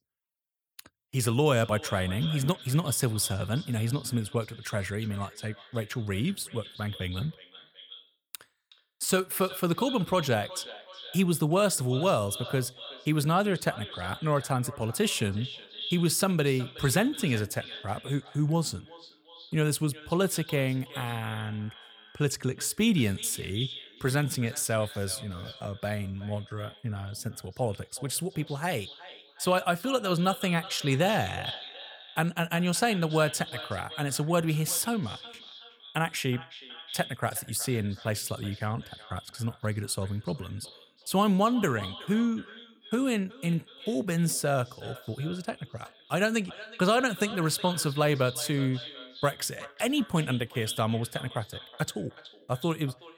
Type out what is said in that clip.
he's a lawyer by training he's not He's not a civil servant you know he's not someone that's worked at the treasury i mean like say rachel reeves worked at the bank of england so for, for the Corbyn project, he was the worst of all worlds because he was neither a technocrat nor a talented politician. He was somebody presenting as a technocrat, but who who wasn't. You know, this was politicking and political expediency presenting itself as, you know, urbane, moderate, you know, sensible politics, which is what people hate. So I, I feel like there was nothing actually there. And, and and you're saying the word technocrat, and it's a word we hear so much, and actually. Technocrats that you see in places like the UK aren't technocrats because they're not very good at solving problems. So I'm wondering who who in in Corbyn's circle thought he was a technocrat. I don't think because I don't think the response of Labour to Brexit at any point under Keir Starmer was technocratic at all. I thought it was